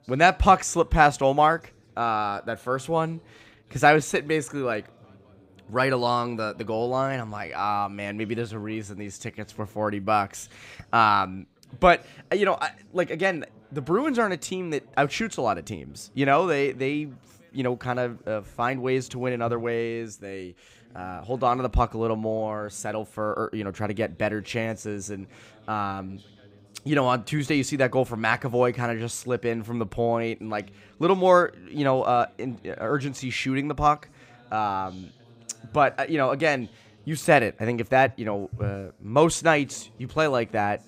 when that puck slipped past Olmark, uh, that first one, because I was sitting basically like, right along the, the goal line I'm like ah oh, man maybe there's a reason these tickets were 40 bucks um, but you know I, like again the Bruins aren't a team that outshoots a lot of teams you know they they you know kind of uh, find ways to win in other ways they uh, hold on to the puck a little more settle for you know try to get better chances and um, you know on Tuesday you see that goal for McAvoy kind of just slip in from the point and like a little more you know uh in urgency shooting the puck um but, you know, again, you said it. I think if that, you know, uh, most nights you play like that,